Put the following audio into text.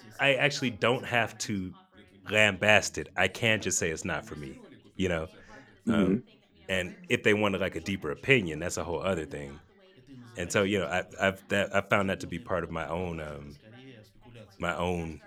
I actually don't have to lambast it. I can not just say it's not for me. You know? Mm-hmm. Um and if they wanted like a deeper opinion, that's a whole other thing. And so, you know, I I've that, i found that to be part of my own um My own